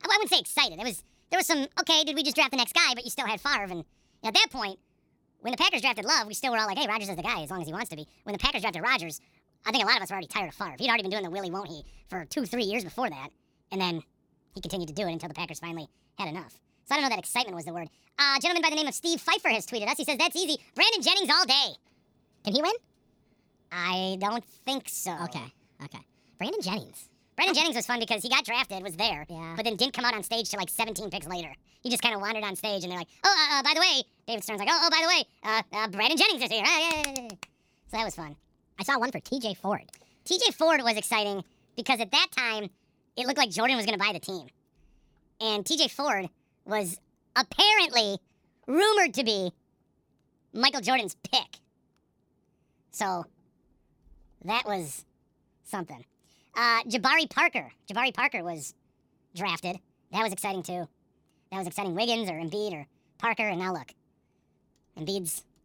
I wouldn't say excited. It was, there was some okay, did we just draft the next guy, but you still had Favre, and you know, at that point, when the Packers drafted Love, we still were all like, hey, Rogers is the guy as long as he wants to be. When the Packers drafted Rogers, I think a lot of us were already tired of Favre. He'd already been doing the Willie, won't he? For two, three years before that. And then he continued to do it until the Packers finally had enough. So I don't know if that excitement was the word. Uh, a gentleman by the name of Steve Pfeiffer has tweeted us. He says, That's easy. Brandon Jennings all day. Can he win? I don't think so. Okay. Okay. Brandon Jennings. Brandon Jennings was fun because he got drafted, was there, yeah. but then didn't come out on stage to like 17 picks later. He just kind of wandered on stage and they're like, oh, uh, uh, by the way, David Stern's like, oh, oh, by the way, uh, uh Brandon Jennings is here. Ah, so that was fun. I saw one for TJ Ford. TJ Ford was exciting because at that time it looked like Jordan was going to buy the team and TJ Ford- was apparently rumored to be Michael Jordan's pick. So that was something. Uh, Jabari Parker. Jabari Parker was drafted. That was exciting, too. That was exciting. Wiggins or Embiid or Parker. And now look Embiid's.